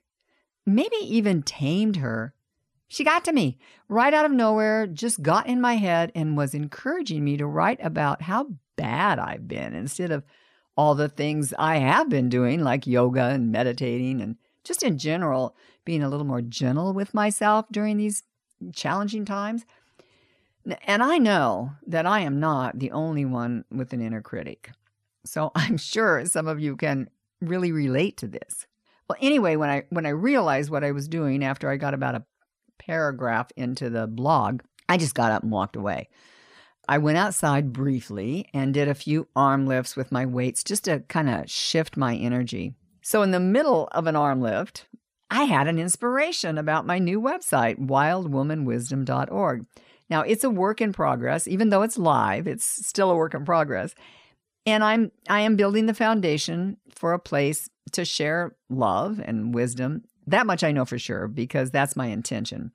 maybe even tamed her, she got to me right out of nowhere, just got in my head and was encouraging me to write about how bad I've been instead of all the things I have been doing, like yoga and meditating and. Just in general, being a little more gentle with myself during these challenging times. And I know that I am not the only one with an inner critic. So I'm sure some of you can really relate to this. Well, anyway, when I, when I realized what I was doing after I got about a paragraph into the blog, I just got up and walked away. I went outside briefly and did a few arm lifts with my weights just to kind of shift my energy. So in the middle of an arm lift, I had an inspiration about my new website wildwomanwisdom.org. Now, it's a work in progress. Even though it's live, it's still a work in progress. And I'm I am building the foundation for a place to share love and wisdom. That much I know for sure because that's my intention.